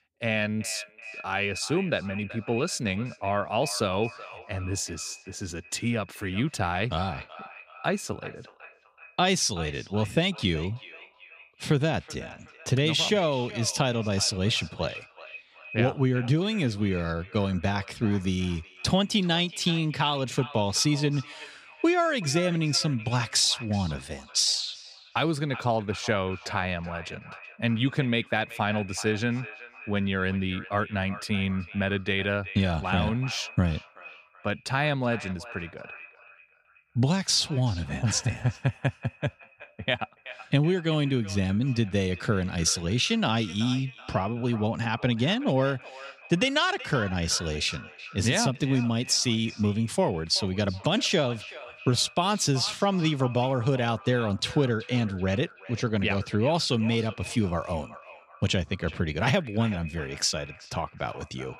and i assume that many people listening are also and this is this is a tee up for you ty ah isolated isolated well thank you for that, Dan, today's no show is titled "Isolation Play." Yeah. What we are doing is we are going back through the 2019 college football season. We are examining some black swan events. I was going to call the show "Tiam Legend," and you can make that final decision when you're in the Art 19 Metadata yeah, Lounge. Right, right. but Tiam Legend is pretty good. Black swan events, Dan. yeah. And we're going to examine did they occur in isolation, i.e., probably won't happen again, or did they not occur in isolation? Is yeah. it something we might see moving forward? So, we got a bunch of responses from the Verbaler hood out there on Twitter and Reddit, which we're going to yep. go through. Also, made up a few of our own, which I think are pretty good. I have one that I'm very excited to talk about with you.